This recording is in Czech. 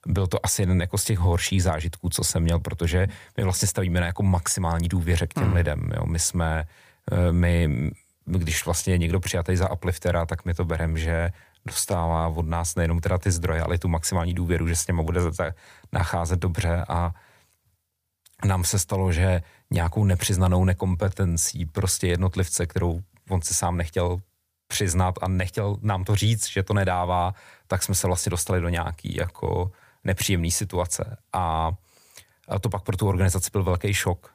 byl to asi jeden jako z těch horších zážitků, co jsem měl, protože my vlastně stavíme na jako maximální důvěře k těm hmm. lidem, jo? my jsme, my, když vlastně je někdo přijatý za upliftera, tak my to bereme, že dostává od nás nejenom teda ty zdroje, ale i tu maximální důvěru, že s něma bude nacházet dobře a nám se stalo, že nějakou nepřiznanou nekompetenci, prostě jednotlivce, kterou on si sám nechtěl přiznat a nechtěl nám to říct, že to nedává, tak jsme se vlastně dostali do nějaký jako nepříjemné situace a to pak pro tu organizaci byl velký šok,